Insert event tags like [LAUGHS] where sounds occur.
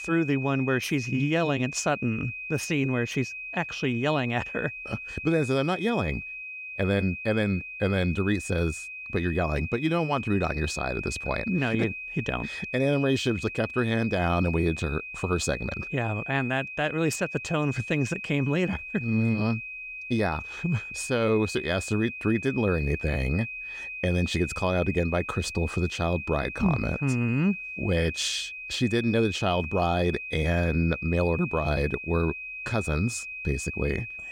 through the one where she's yelling at Sutton. The scene where she's actually yelling at her. But then I said, I'm not yelling. And then and then and then Dorit says, "But you're yelling. But you don't want Dorit on your side at this point. No, then, you, you don't." And Anna Rae Shibs like kept her hand down and waited her, for her segment. Yeah, and that, that really set the tone for things that came later. [LAUGHS] mm-hmm. Yeah. So so yeah, Dorit, Dorit didn't learn anything, and then she gets called out again by Crystal for the child bride comment, mm-hmm. which she didn't know the child bride and mail order bride were. Cousins, basically